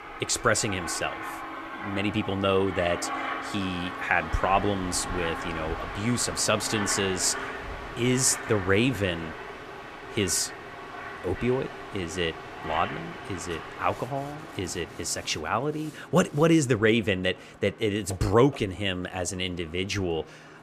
expressing himself. Many people know that he had problems with, you know, abuse of substances. Is the Raven his opioid? Is it laudanum? Is it alcohol? Is it his sexuality? What what is the Raven that that it's broken him as an individual?